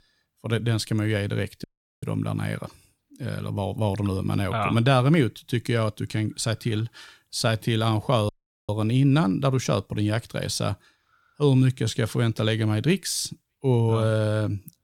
För det, den ska man ju ge direkt till dem där nere. Eller var, var det nu är man åker. Ja. Men däremot tycker jag att du kan säga till, säga till arrangören innan där du köper din jaktresa. Hur mycket ska jag förvänta lägga mig i dricks? och